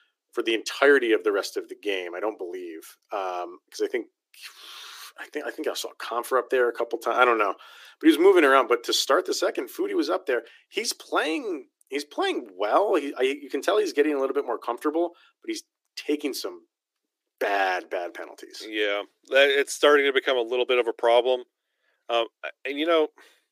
for the entirety of the rest of the game. I don't believe because um, I think I think I think I saw Confer up there a couple times. I don't know. But he was moving around, but to start the second, foodie was up there. He's playing. He's playing well. He, I, you can tell he's getting a little bit more comfortable, but he's taking some bad, bad penalties. Yeah, it's starting to become a little bit of a problem. Um, And you know,